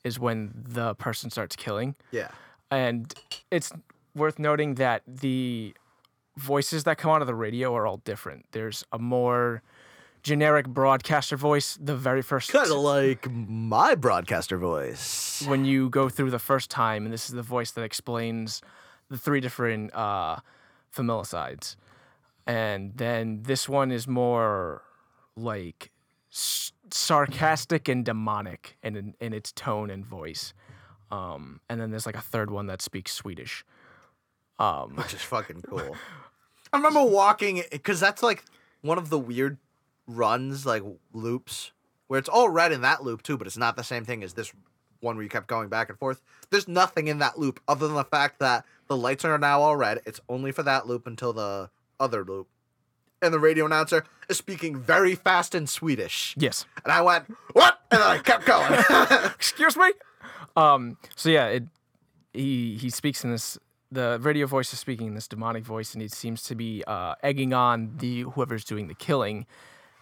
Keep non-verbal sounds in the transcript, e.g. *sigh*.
is when the person starts killing. Yeah, and it's worth noting that the voices that come out of the radio are all different. There's a more generic broadcaster voice the very first, kind of like my broadcaster voice. When you go through the first time, and this is the voice that explains the three different uh, familicides, and then this one is more like. Sarcastic and demonic in, in its tone and voice. Um, and then there's like a third one that speaks Swedish. Um, Which is fucking cool. *laughs* I remember walking because that's like one of the weird runs, like loops, where it's all red in that loop too, but it's not the same thing as this one where you kept going back and forth. There's nothing in that loop other than the fact that the lights are now all red. It's only for that loop until the other loop and the radio announcer is speaking very fast in swedish yes and i went what and i kept going *laughs* *laughs* excuse me um so yeah it, he he speaks in this the radio voice is speaking in this demonic voice and he seems to be uh, egging on the whoever's doing the killing